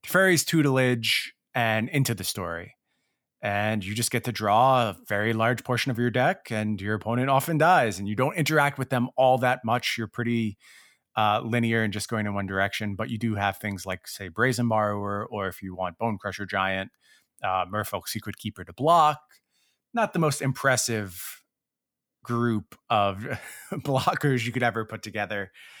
Teferi's Tutelage. And into the story. And you just get to draw a very large portion of your deck, and your opponent often dies, and you don't interact with them all that much. You're pretty uh, linear and just going in one direction. But you do have things like, say, Brazen Borrower, or, or if you want Bone Crusher Giant, uh, Merfolk Secret Keeper to block. Not the most impressive group of blockers you could ever put together,